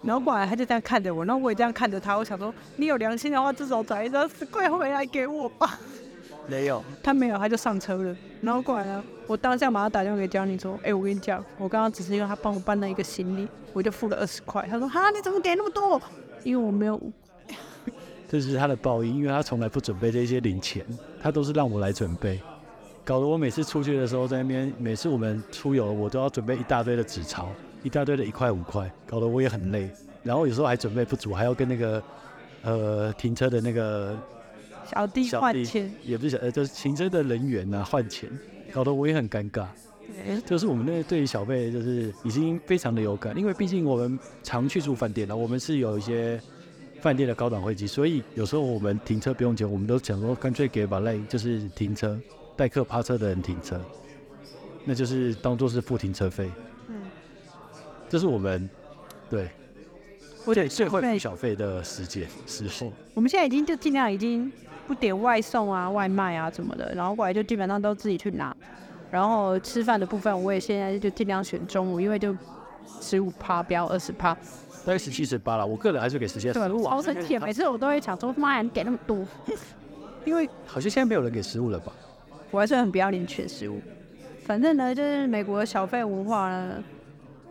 后过来他就这样看着我、嗯，然后我也这样看着他，我想说，你有良心的话，至少转一张十块回来给我吧。没有，他没有，他就上车了。然后过来呢，我当下马上打电话给江宁说：“哎、欸，我跟你讲，我刚刚只是因为他帮我搬了一个行李，我就付了二十块。”他说：“哈，你怎么给那么多？因为我没有五块。”这、就是他的报应，因为他从来不准备这一些零钱，他都是让我来准备，搞得我每次出去的时候在那边，每次我们出游，我都要准备一大堆的纸钞，一大堆的一块五块，搞得我也很累、嗯。然后有时候还准备不足，还要跟那个呃停车的那个小弟换钱，也不是小呃就是停车的人员啊换钱，搞得我也很尴尬。对，就是我们那个对于小妹就是已经非常的有感，因为毕竟我们常去住饭店了，然后我们是有一些。饭店的高档会籍，所以有时候我们停车不用钱，我们都想说干脆给把那，就是停车代客趴车的人停车，那就是当做是付停车费。嗯，这是我们对最最会付小费的时间时候。我们现在已经就尽量已经不点外送啊、外卖啊什么的，然后过来就基本上都自己去拿。然后吃饭的部分，我也现在就尽量选中午，因为就十五趴不要二十趴。大概十七十八了，我个人还是给十七。十五，超生气！每次我都会想说：“妈 呀，你给那么多！” 因为好像现在没有人给十五了吧？我还是很不要脸全食物。反正呢，就是美国的小费文化呢